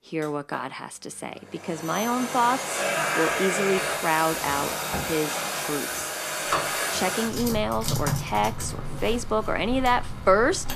hear what god has to say because my own thoughts will easily crowd out his truths checking emails or texts or facebook or any of that first